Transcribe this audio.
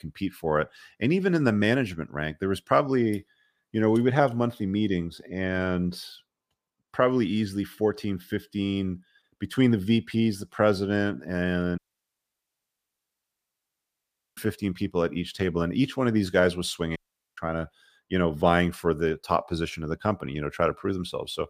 for it. And even in the management rank, there was probably, you know, we would have monthly meetings and probably easily 14, 15 between the VPs, the president, and, 14, 15 people at each table. And each one of these guys was swinging trying to, you know, vying for the top position of the company, you know, try to prove themselves. So,